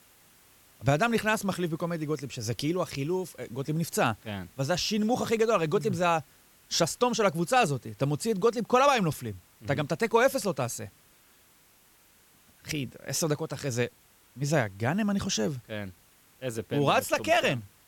הבן אדם נכנס מחליף בקומדי גוטליב, שזה כאילו החילוף, גוטליב נפצע. כן. וזה השינמוך הכי גדול, הרי גוטליב זה השסתום של הקבוצה הזאת. אתה מוציא את גוטליב, כל הבעיה הם נופלים. אתה גם את התיקו אפס לא תעשה. אחיד, עשר דקות אחרי זה. מי זה היה? גאנם, אני חושב? כן. איזה פנדל. הוא רץ לקרן.